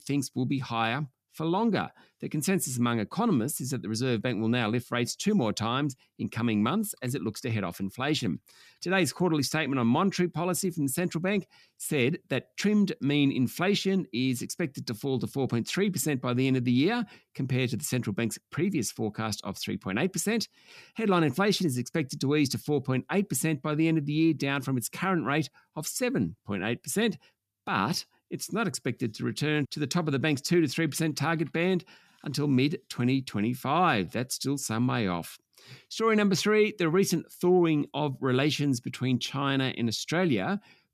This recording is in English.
thinks will be higher for longer. The consensus among economists is that the Reserve Bank will now lift rates two more times in coming months as it looks to head off inflation. Today's quarterly statement on monetary policy from the central bank said that trimmed mean inflation is expected to fall to 4.3% by the end of the year compared to the central bank's previous forecast of 3.8%. Headline inflation is expected to ease to 4.8% by the end of the year down from its current rate of 7.8%, but it's not expected to return to the top of the bank's 2 to 3% target band until mid 2025. That's still some way off. Story number 3, the recent thawing of relations between China and Australia